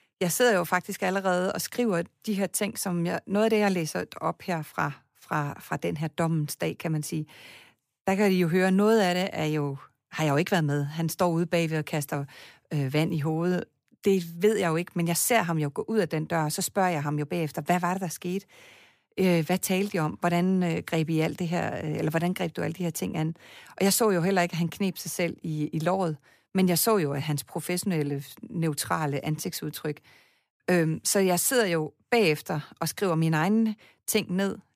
Jeg sidder jo faktisk allerede og skriver de her ting. som jeg, Noget af det, jeg læser op her fra, fra, fra den her dommens dag, kan man sige, der kan I jo høre, noget af det er jo, har jeg jo ikke været med. Han står ude bagved og kaster øh, vand i hovedet. Det ved jeg jo ikke, men jeg ser ham jo gå ud af den dør, og så spørger jeg ham jo bagefter, hvad var det, der skete? Øh, hvad talte de om? Hvordan øh, greb, I alt det her, øh, eller hvordan greb du alle de her ting an? Og jeg så jo heller ikke, at han knep sig selv i, i låret, men jeg så jo, at hans professionelle, neutrale ansigtsudtryk, så jeg sidder jo bagefter og skriver mine egne ting ned,